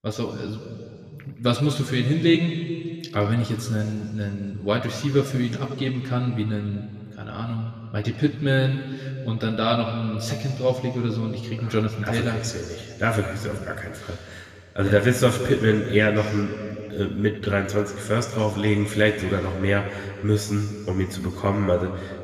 was, also, was musst du für ihn hinlegen. Aber wenn ich jetzt einen, einen Wide Receiver für ihn abgeben kann, wie einen keine Ahnung, Michael Pittman und dann da noch einen Second drauflegen oder so und ich kriege einen ja, Jonathan dafür Taylor. Dafür kriegst du ihn nicht, dafür kriegst du ähm, auf gar keinen Fall. Also ja. da wirst du auf Pittman eher das noch einen, äh, mit 23 First drauflegen, vielleicht sogar noch mehr müssen, um ihn zu bekommen, also